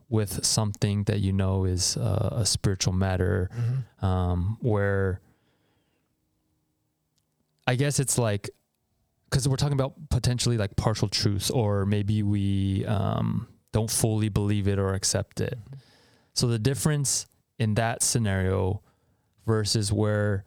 with something that you know is uh, a spiritual matter, mm-hmm. um, where I guess it's like, because we're talking about potentially like partial truths, or maybe we um, don't fully believe it or accept it. So the difference in that scenario versus where,